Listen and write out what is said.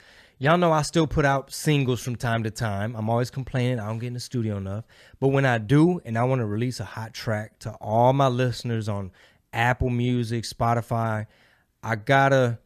Y'all know I still put out singles from time to time. I'm always complaining I don't get in the studio enough, but when I do and I want to release a hot track to all my listeners on Apple Music, Spotify, I gotta.